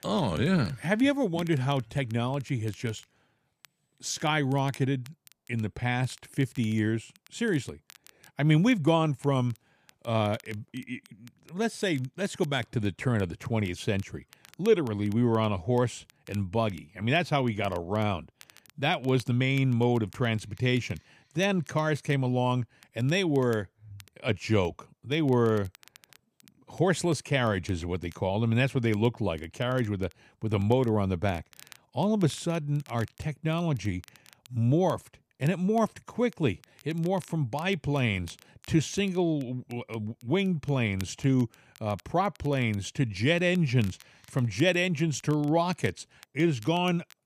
oh yeah have you ever wondered how technology has just skyrocketed in the past 50 years seriously i mean we've gone from uh, it, it, let's say let's go back to the turn of the 20th century literally we were on a horse and buggy i mean that's how we got around that was the main mode of transportation then cars came along and they were a joke they were horseless carriages is what they called them and that's what they looked like a carriage with a with a motor on the back all of a sudden our technology morphed and it morphed quickly it morphed from biplanes to single wing planes to uh, prop planes to jet engines from jet engines to rockets it has gone